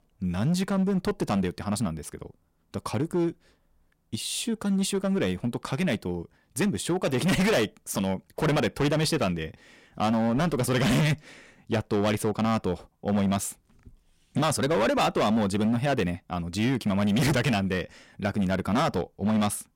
何時間分撮ってたんだよって話なんですけどだ軽く1週間2週間ぐらい本当かけないと全部消化できないぐらいそのこれまで撮り溜めしてたんであのー、なんとかそれがねやっと終わりそうかなと思いますまあそれが終わればあとはもう自分の部屋でねあの自由気ままに見るだけなんで楽になるかなと思います